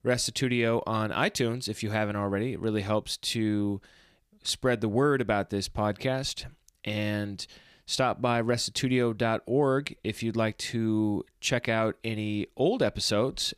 Restitudio on iTunes if you haven't already. It really helps to spread the word about this podcast and stop by restitudio.org if you'd like to check out any old episodes